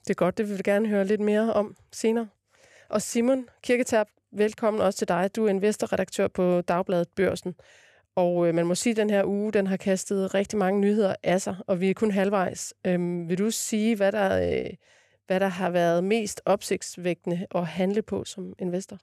Det er godt, det vil vi gerne høre lidt mere om senere. Og Simon Kirketab, velkommen også til dig. Du er investorredaktør på Dagbladet Børsen. Og øh, man må sige, at den her uge den har kastet rigtig mange nyheder af sig, og vi er kun halvvejs. Øhm, vil du sige, hvad der, øh, hvad der har været mest opsigtsvægtende at handle på som investor?